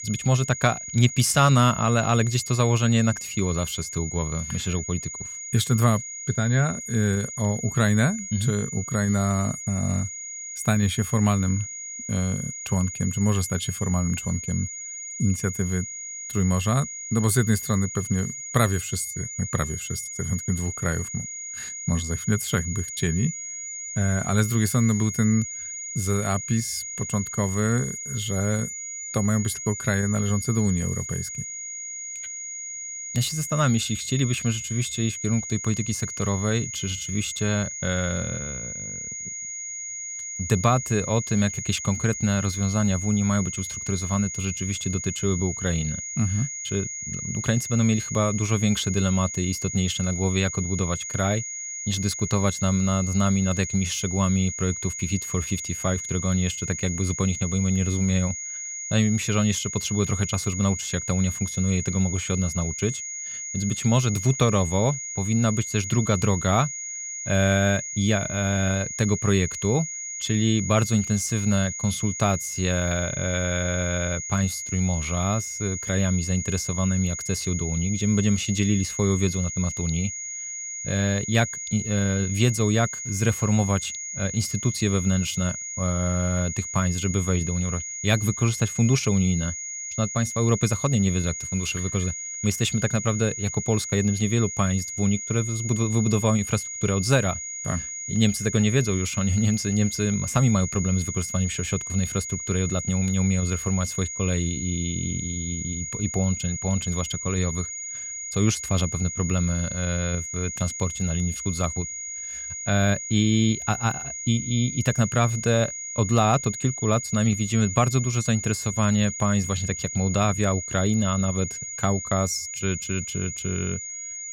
być może taka niepisana, ale, ale gdzieś to założenie nakwiło zawsze z tyłu głowy, myślę, że u polityków. Jeszcze dwa pytania yy, o Ukrainę. Mhm. Czy Ukraina y, stanie się formalnym y, członkiem, czy może stać się formalnym członkiem inicjatywy Trójmorza? No bo z jednej strony pewnie prawie wszyscy, prawie wszyscy, ze wyjątkiem dwóch krajów, może za chwilę trzech, by chcieli. Ale z drugiej strony był ten zapis początkowy, że to mają być tylko kraje należące do Unii Europejskiej. Ja się zastanawiam, jeśli chcielibyśmy rzeczywiście iść w kierunku tej polityki sektorowej, czy rzeczywiście e, debaty o tym, jak jakieś konkretne rozwiązania w Unii mają być ustrukturyzowane, to rzeczywiście dotyczyłyby Ukrainy. Mhm. Czy Ukraińcy będą mieli chyba dużo większe dylematy i istotniejsze na głowie, jak odbudować kraj dyskutować nam, nad z nami, nad jakimiś szczegółami projektów PIFIT for 55, którego oni jeszcze tak jakby zupełnie ich nie obejmują, nie rozumieją. Mi się że oni jeszcze potrzebują trochę czasu, żeby nauczyć się, jak ta Unia funkcjonuje i tego mogą się od nas nauczyć. Więc być może dwutorowo powinna być też druga droga e, e, tego projektu, czyli bardzo intensywne konsultacje e, państw Trójmorza z krajami zainteresowanymi akcesją do Unii, gdzie my będziemy się dzielili swoją wiedzą na temat Unii. Jak wiedzą, jak zreformować instytucje wewnętrzne tych państw, żeby wejść do Unii Europejskiej, jak wykorzystać fundusze unijne. Przynajmniej państwa Europy Zachodniej nie wiedzą, jak te fundusze wykorzystać. My jesteśmy tak naprawdę, jako Polska, jednym z niewielu państw w Unii, które wybudowały infrastrukturę od zera. Tak. I Niemcy tego nie wiedzą już. Oni, Niemcy, Niemcy sami mają problem z wykorzystaniem środków na infrastrukturę i od lat nie umieją zreformować swoich kolei i, i, i, po, i połączeń, połączeń, zwłaszcza kolejowych co już stwarza pewne problemy w transporcie na linii wschód-zachód. I, a, a, i, I tak naprawdę od lat, od kilku lat, co najmniej widzimy bardzo duże zainteresowanie państw właśnie takich jak Mołdawia, Ukraina, a nawet Kaukaz czy, czy, czy, czy,